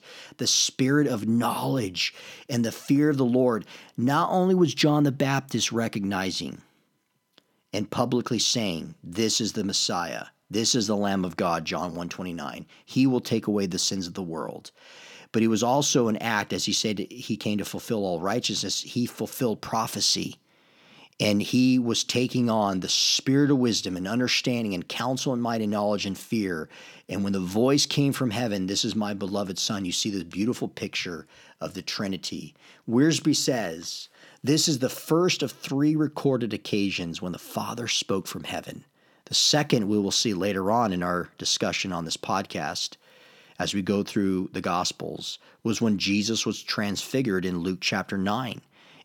the spirit of knowledge and the fear of the lord not only was john the baptist recognizing and publicly saying this is the messiah this is the lamb of god john 129 he will take away the sins of the world but he was also an act as he said he came to fulfill all righteousness he fulfilled prophecy and he was taking on the spirit of wisdom and understanding and counsel and might and knowledge and fear, and when the voice came from heaven, this is my beloved son, you see this beautiful picture of the Trinity. Wearsby says this is the first of three recorded occasions when the Father spoke from heaven. The second we will see later on in our discussion on this podcast as we go through the gospels was when Jesus was transfigured in Luke chapter nine.